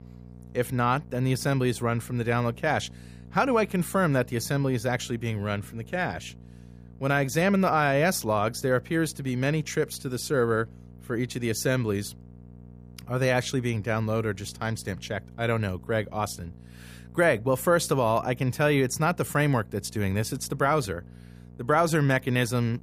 if not then the assemblies run from the download cache how do i confirm that the assembly is actually being run from the cache when i examine the iis logs there appears to be many trips to the server for each of the assemblies are they actually being downloaded or just timestamp checked? I don't know. Greg Austin. Greg, well, first of all, I can tell you it's not the framework that's doing this; it's the browser. The browser mechanism